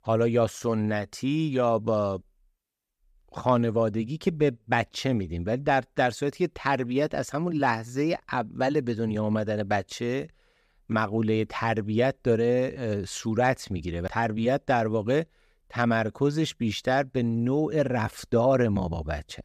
حالا یا سنتی یا با خانوادگی که به بچه میدیم ولی در, در صورتی که تربیت از همون لحظه اول به دنیا آمدن بچه مقوله تربیت داره صورت میگیره و تربیت در واقع تمرکزش بیشتر به نوع رفتار ما با بچه